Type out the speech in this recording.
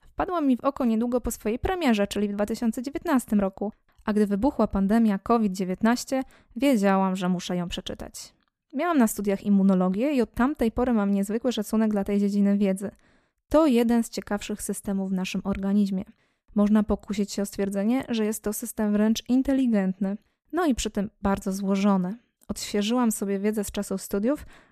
Wpadła mi w oko niedługo po swojej premierze, czyli w 2019 roku, a gdy wybuchła pandemia COVID-19, wiedziałam, że muszę ją przeczytać. Miałam na studiach immunologię i od tamtej pory mam niezwykły szacunek dla tej dziedziny wiedzy. To jeden z ciekawszych systemów w naszym organizmie. Można pokusić się o stwierdzenie, że jest to system wręcz inteligentny. No i przy tym bardzo złożony. Odświeżyłam sobie wiedzę z czasów studiów,